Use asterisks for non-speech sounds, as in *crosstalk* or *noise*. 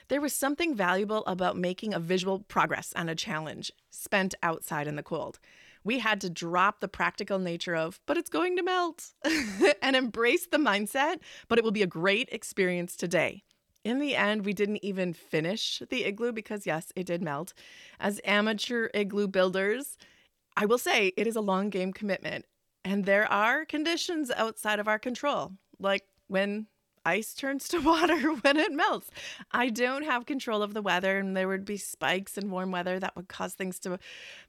There was something valuable about making a visual progress on a challenge spent outside in the cold. We had to drop the practical nature of, but it's going to melt, *laughs* and embrace the mindset, but it will be a great experience today. In the end, we didn't even finish the igloo because, yes, it did melt. As amateur igloo builders, I will say it is a long game commitment and there are conditions outside of our control like when ice turns to water when it melts i don't have control of the weather and there would be spikes in warm weather that would cause things to